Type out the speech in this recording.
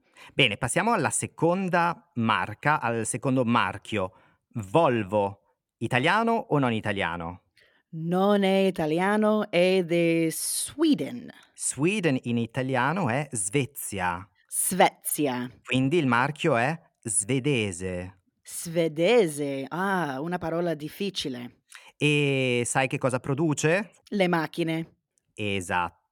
bene passiamo alla seconda marca al secondo marchio Volvo italiano o non italiano non è italiano è de Sweden Sweden in italiano è Svezia Svezia quindi il marchio è svedese svedese ah una parola difficile e sai che cosa produce le macchine